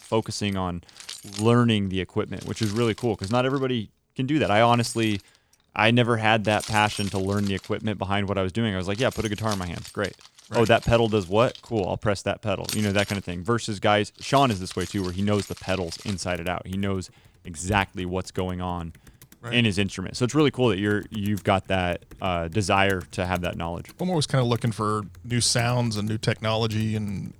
focusing on learning the equipment, which is really cool because not everybody can do that. I honestly, I never had that passion to learn the equipment behind what I was doing. I was like, yeah, put a guitar in my hands, great. Right. oh that pedal does what cool i'll press that pedal you know that kind of thing versus guys sean is this way too where he knows the pedals inside and out he knows exactly what's going on right. in his instrument so it's really cool that you're you've got that uh, desire to have that knowledge i'm always kind of looking for new sounds and new technology and